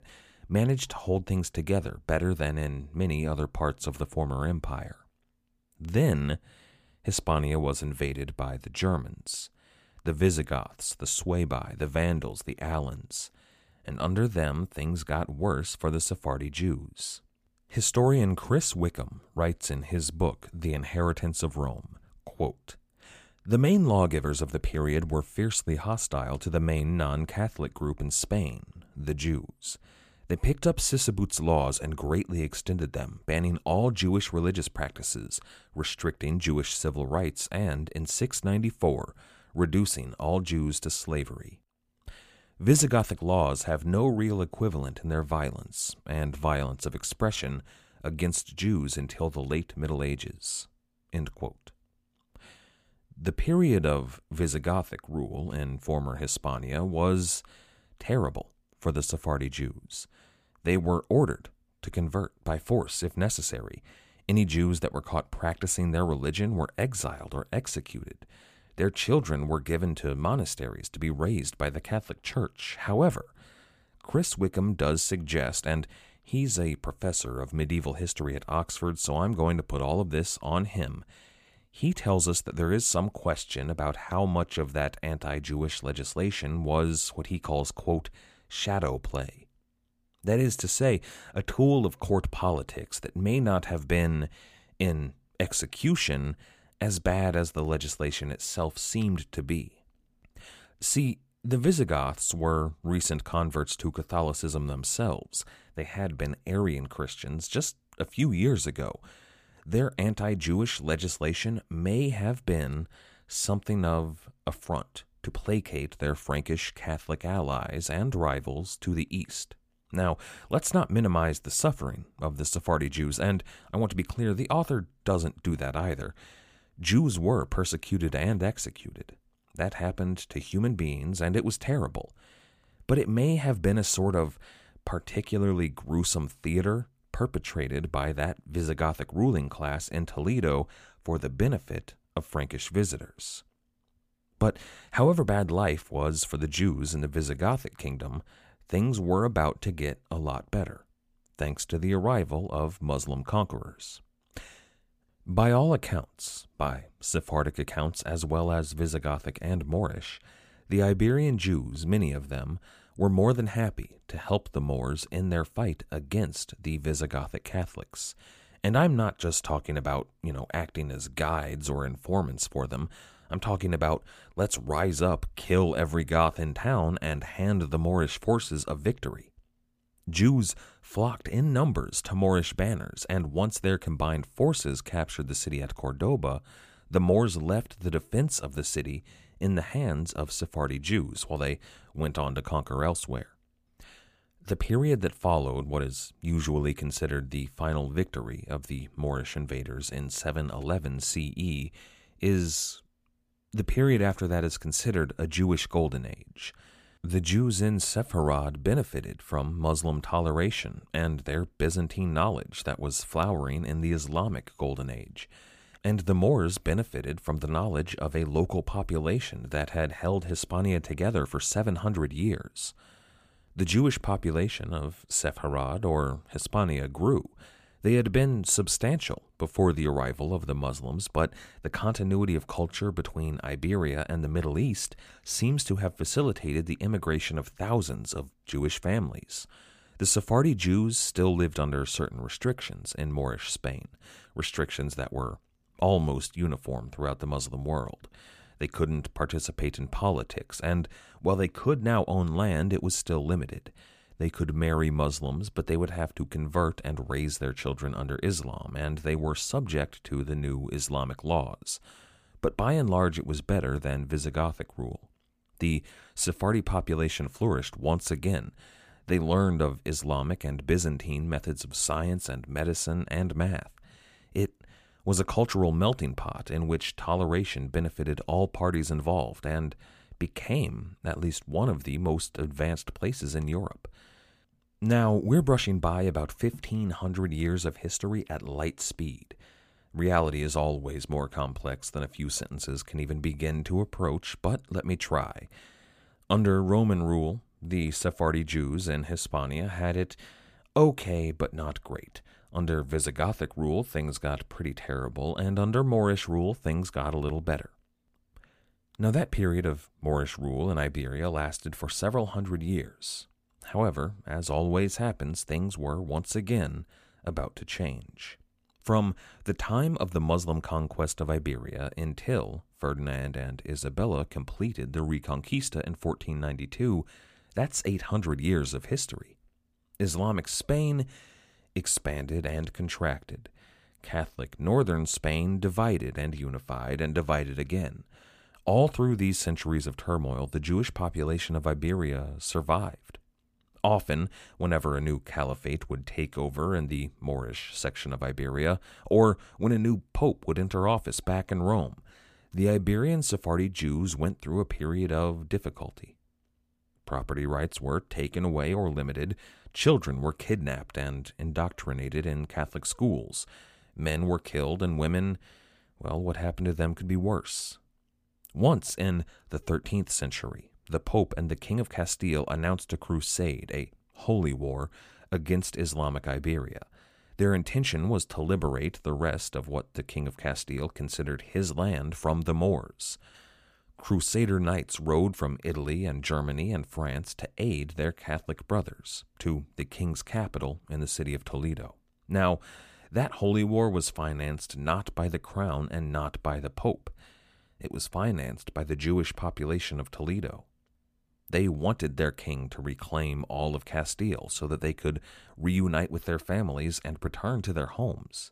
managed to hold things together better than in many other parts of the former empire. Then, Hispania was invaded by the Germans. The Visigoths, the Suebi, the Vandals, the Alans, and under them things got worse for the Sephardi Jews. Historian Chris Wickham writes in his book *The Inheritance of Rome*: quote, "The main lawgivers of the period were fiercely hostile to the main non-Catholic group in Spain, the Jews. They picked up Cisibut's laws and greatly extended them, banning all Jewish religious practices, restricting Jewish civil rights, and in 694." Reducing all Jews to slavery. Visigothic laws have no real equivalent in their violence, and violence of expression, against Jews until the late Middle Ages. End quote. The period of Visigothic rule in former Hispania was terrible for the Sephardi Jews. They were ordered to convert by force if necessary. Any Jews that were caught practicing their religion were exiled or executed. Their children were given to monasteries to be raised by the Catholic Church. However, Chris Wickham does suggest, and he's a professor of medieval history at Oxford, so I'm going to put all of this on him. He tells us that there is some question about how much of that anti Jewish legislation was what he calls, quote, shadow play. That is to say, a tool of court politics that may not have been in execution as bad as the legislation itself seemed to be. see, the visigoths were recent converts to catholicism themselves. they had been arian christians just a few years ago. their anti jewish legislation may have been something of affront to placate their frankish catholic allies and rivals to the east. now, let's not minimize the suffering of the sephardi jews, and i want to be clear the author doesn't do that either. Jews were persecuted and executed. That happened to human beings, and it was terrible. But it may have been a sort of particularly gruesome theater perpetrated by that Visigothic ruling class in Toledo for the benefit of Frankish visitors. But however bad life was for the Jews in the Visigothic kingdom, things were about to get a lot better, thanks to the arrival of Muslim conquerors. By all accounts, by Sephardic accounts as well as Visigothic and Moorish, the Iberian Jews, many of them, were more than happy to help the Moors in their fight against the Visigothic Catholics. And I'm not just talking about, you know, acting as guides or informants for them. I'm talking about let's rise up, kill every Goth in town, and hand the Moorish forces a victory. Jews flocked in numbers to Moorish banners, and once their combined forces captured the city at Cordoba, the Moors left the defense of the city in the hands of Sephardi Jews while they went on to conquer elsewhere. The period that followed what is usually considered the final victory of the Moorish invaders in 711 CE is the period after that is considered a Jewish Golden Age. The Jews in Sepharad benefited from Muslim toleration and their Byzantine knowledge that was flowering in the Islamic golden age and the Moors benefited from the knowledge of a local population that had held Hispania together for 700 years the Jewish population of Sepharad or Hispania grew they had been substantial before the arrival of the Muslims, but the continuity of culture between Iberia and the Middle East seems to have facilitated the immigration of thousands of Jewish families. The Sephardi Jews still lived under certain restrictions in Moorish Spain, restrictions that were almost uniform throughout the Muslim world. They couldn't participate in politics, and while they could now own land, it was still limited. They could marry Muslims, but they would have to convert and raise their children under Islam, and they were subject to the new Islamic laws. But by and large it was better than Visigothic rule. The Sephardi population flourished once again. They learned of Islamic and Byzantine methods of science and medicine and math. It was a cultural melting pot in which toleration benefited all parties involved, and... Became at least one of the most advanced places in Europe. Now, we're brushing by about 1500 years of history at light speed. Reality is always more complex than a few sentences can even begin to approach, but let me try. Under Roman rule, the Sephardi Jews in Hispania had it okay, but not great. Under Visigothic rule, things got pretty terrible, and under Moorish rule, things got a little better. Now that period of Moorish rule in Iberia lasted for several hundred years. However, as always happens, things were once again about to change. From the time of the Muslim conquest of Iberia until Ferdinand and Isabella completed the Reconquista in 1492, that's eight hundred years of history. Islamic Spain expanded and contracted. Catholic Northern Spain divided and unified and divided again. All through these centuries of turmoil, the Jewish population of Iberia survived. Often, whenever a new caliphate would take over in the Moorish section of Iberia, or when a new pope would enter office back in Rome, the Iberian Sephardi Jews went through a period of difficulty. Property rights were taken away or limited, children were kidnapped and indoctrinated in Catholic schools, men were killed, and women well, what happened to them could be worse. Once in the thirteenth century, the Pope and the King of Castile announced a crusade, a holy war, against Islamic Iberia. Their intention was to liberate the rest of what the King of Castile considered his land from the Moors. Crusader knights rode from Italy and Germany and France to aid their Catholic brothers to the King's capital in the city of Toledo. Now, that holy war was financed not by the Crown and not by the Pope. It was financed by the Jewish population of Toledo. They wanted their king to reclaim all of Castile so that they could reunite with their families and return to their homes.